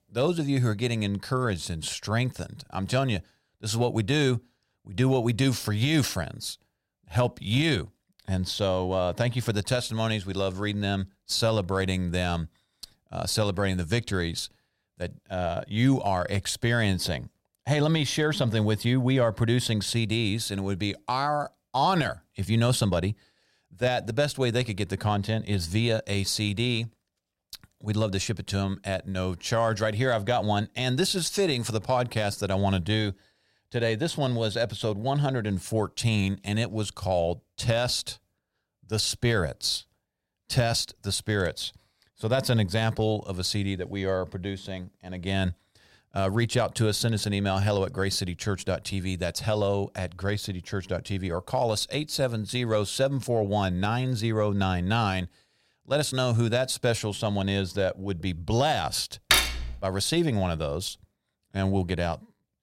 those of you who are getting encouraged and strengthened. I'm telling you, this is what we do. We do what we do for you, friends, help you. And so, uh, thank you for the testimonies. We love reading them, celebrating them, uh, celebrating the victories that uh, you are experiencing. Hey, let me share something with you. We are producing CDs, and it would be our honor if you know somebody. That the best way they could get the content is via a CD. We'd love to ship it to them at no charge. Right here, I've got one, and this is fitting for the podcast that I want to do today. This one was episode 114, and it was called Test the Spirits. Test the Spirits. So that's an example of a CD that we are producing. And again, uh, reach out to us. Send us an email. Hello at GraceCityChurch.tv. That's hello at GraceCityChurch.tv. Or call us eight seven zero seven four one nine zero nine nine. Let us know who that special someone is that would be blessed by receiving one of those, and we'll get out